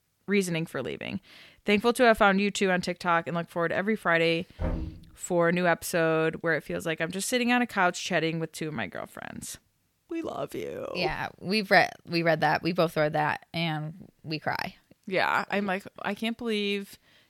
reasoning for leaving. Thankful to have found you too on TikTok and look forward to every Friday for a new episode where it feels like I'm just sitting on a couch chatting with two of my girlfriends. We love you. Yeah, we've read we read that we both read that and we cry. Yeah, I'm like I can't believe